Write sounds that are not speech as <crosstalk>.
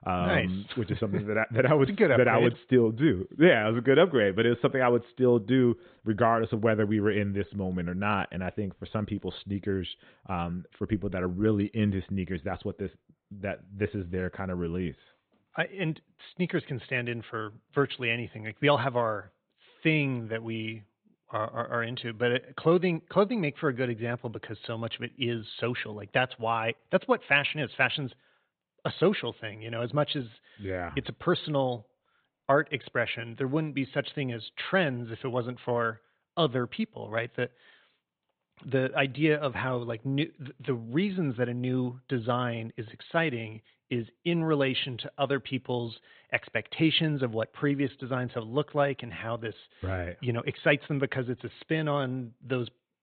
um, nice. which is something that, I, that, I, would, <laughs> good that I would still do yeah it was a good upgrade but it was something i would still do regardless of whether we were in this moment or not and i think for some people sneakers um, for people that are really into sneakers that's what this that this is their kind of release I, and sneakers can stand in for virtually anything like we all have our thing that we are, are, are into but clothing clothing make for a good example because so much of it is social like that's why that's what fashion is fashion's a social thing you know as much as yeah it's a personal art expression there wouldn't be such thing as trends if it wasn't for other people right that the idea of how, like, new the reasons that a new design is exciting is in relation to other people's expectations of what previous designs have looked like and how this, right. you know, excites them because it's a spin on those